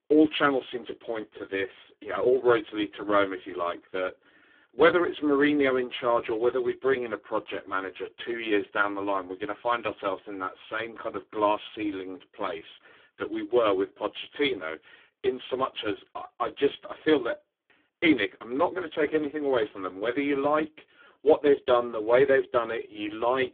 all channels seem to point to this, yeah, you know, all roads lead to Rome, if you like. That whether it's Mourinho in charge or whether we bring in a project manager two years down the line, we're going to find ourselves in that same kind of glass ceilinged place that we were with Pochettino. In so much as I, I just I feel that Enoch, I'm not going to take anything away from them, whether you like. What they've done, the way they've done it, you